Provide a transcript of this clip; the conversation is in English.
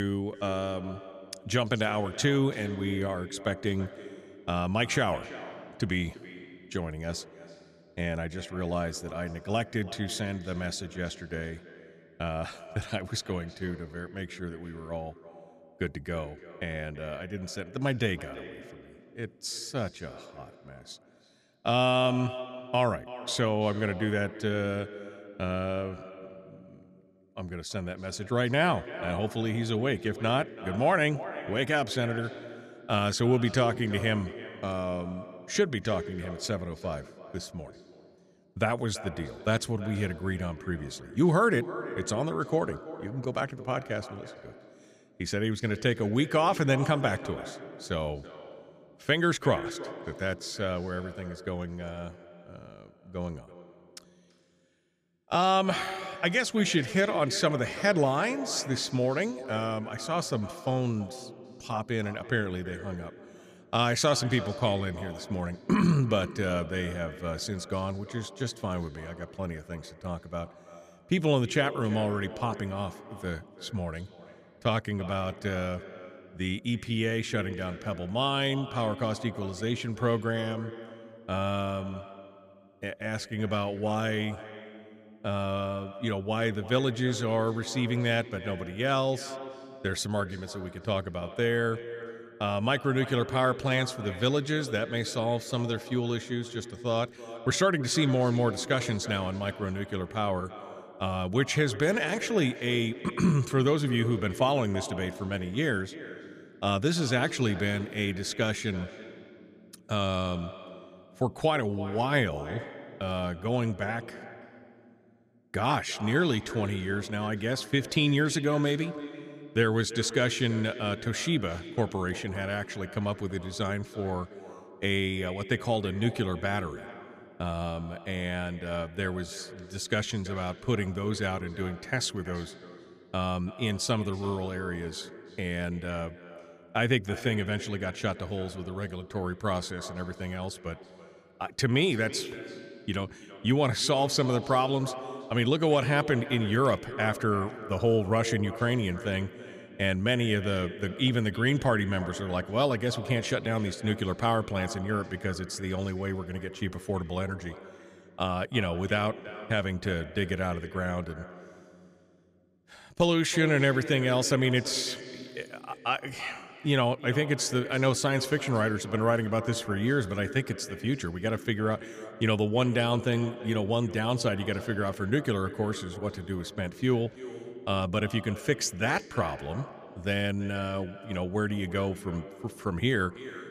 jump into hour two, and we are expecting uh, Mike Shower to be joining us. And I just realized that I neglected to send the message yesterday uh, that I was going to to make sure that we were all good to go. And uh, I didn't send. My day got away from me. It's such a hot mess. Um, all right. So I'm going to do that. Uh, uh, I'm going to send that message right now. And hopefully he's awake. If not, good morning. Wake up, Senator. Uh, so we'll be talking to him. Um, should be talking to him at 7:05 this morning that was the deal that's what we had agreed on previously you heard it it's on the recording you can go back to the podcast and listen to it he said he was going to take a week off and then come back to us so fingers crossed that that's uh, where everything is going uh, uh, going on um I guess we should hit on some of the headlines this morning um, I saw some phones pop in and apparently they hung up I saw some people call in here this morning, but uh, they have uh, since gone, which is just fine with me. I got plenty of things to talk about. People in the chat room already popping off the, this morning, talking about uh, the EPA shutting down Pebble Mine, power cost equalization program, um, a- asking about why uh, you know why the villages are receiving that but nobody else. There's some arguments that we could talk about there. Uh, micronuclear power plants for the villages, that may solve some of their fuel issues. Just a thought. We're starting to see more and more discussions now on micronuclear power, uh, which has been actually a, for those of you who have been following this debate for many years, uh, this has actually been a discussion um, for quite a while, uh, going back, gosh, nearly 20 years now, I guess, 15 years ago, maybe. There was discussion. Uh, Toshiba Corporation had actually come up with a design for a uh, what they called a nuclear battery, um, and uh, there was discussions about putting those out and doing tests with those um, in some of the rural areas. And uh, I think the thing eventually got shot to holes with the regulatory process and everything else. But uh, to me, that's you know you want to solve some of the problems. I mean, look at what happened in Europe after the whole Russian-Ukrainian thing. And many of the, the, even the Green Party members are like, well, I guess we can't shut down these nuclear power plants in Europe because it's the only way we're going to get cheap, affordable energy, uh, you know, without having to dig it out of the ground and pollution and everything else. I mean, it's, I, you know, I think it's the, I know science fiction writers have been writing about this for years, but I think it's the future. We got to figure out, you know, the one down thing, you know, one downside you got to figure out for nuclear, of course, is what to do with spent fuel. Uh, but if you can fix that problem, then uh, you know where do you go from from here?